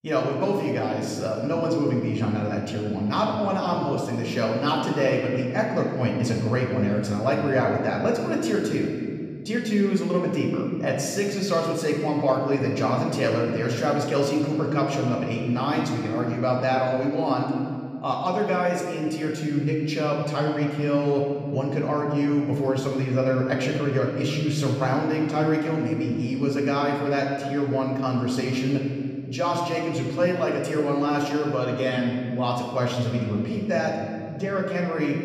you know, with both of you guys, uh, no one's moving Bijan out of that tier one. Not when on, I'm hosting the show, not today. But the Eckler point is a great one, Erickson. I like where you're at with that. Let's go to tier two. Tier two is a little bit deeper. At six, it starts with Saquon Barkley, then Jonathan Taylor. There's Travis Kelsey and Cooper Cup showing up at eight and nine, so we can argue about that all we want. Uh, other guys in tier two Nick Chubb, Tyreek Hill, one could argue before some of these other extracurricular issues surrounding Tyreek Hill. Maybe he was a guy for that tier one conversation. Josh Jacobs, who played like a tier one last year, but again, lots of questions if he can repeat that. Derek Henry,